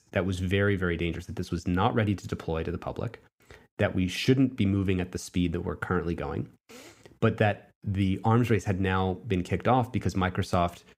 that was very, very dangerous, that this was not ready to deploy to the public, that we shouldn't be moving at the speed that we're currently going, but that the arms race had now been kicked off because Microsoft.